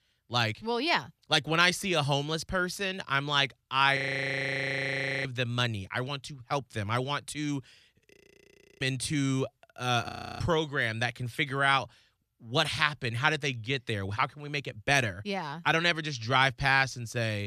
Like well, yeah. Like when I see a homeless person, I'm like, I, give them money. I want to help them. I want to into program that can figure out what happened. How did they get there? How can we make it better? Yeah. I don't ever just drive past and say,